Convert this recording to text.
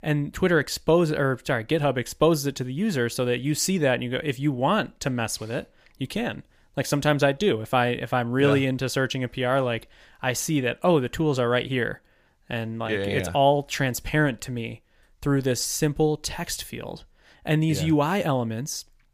and twitter exposes or sorry github exposes it to the user so that you see that and you go if you want to mess with it you can like sometimes i do if i if i'm really yeah. into searching a pr like i see that oh the tools are right here and like yeah, yeah, it's yeah. all transparent to me through this simple text field and these yeah. ui elements